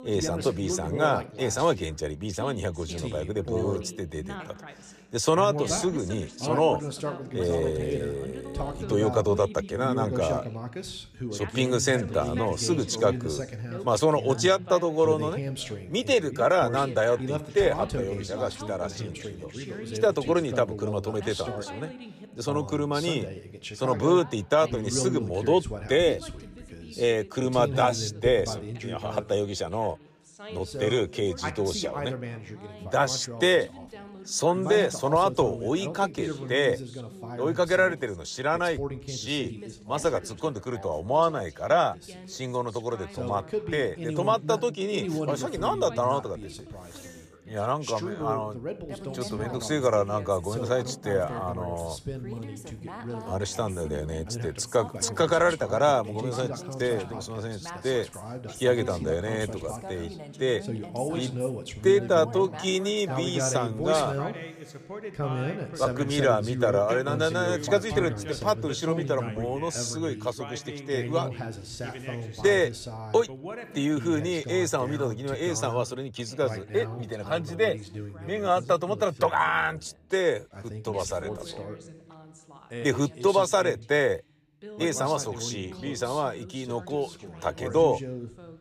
A さんと B さんが A さんはゲンチャリ B さんは250のバイクでブーっつって出てったとでその後すぐにその、えー、伊ト洋ヨーだったっけななんかショッピングセンターのすぐ近くまあその落ち合ったところのね見てるからなんだよって言ってった容疑者が来たらしいんだけど来たところに多分車止めてたんでしょうね。でそそのの車ににブーっって行った後にすぐ戻ってえー、車出して、そう、八田容疑者の乗ってる軽自動車をね、出して、そんで、その後追いかけて、追いかけられてるの知らないし、まさか突っ込んでくるとは思わないから、信号のところで止まって、で、止まった時に、あれ、さっき何だったのとかって言って、いや、なんかめ、あの、ちょっとめんどくせえから、なんかごめんなさいって言って、あの、あれしたんだよねってつ,っかつっかかられたから「もうごめんなさい」っつって「どうもすみません」っつって引き上げたんだよねとかって言って言ってた時に B さんがバックミラー見たら「あれなんだなだ近づいてる」っつってパッと後ろ見たらものすごい加速してきて「うわで「おい!」っていうふうに A さんを見た時には A さんはそれに気づかず「えっ!」みたいな感じで目があったと思ったらドガーンっつって吹っ飛ばされたと。で吹っ飛ばされて A さんは即死 B さんは生き残ったけど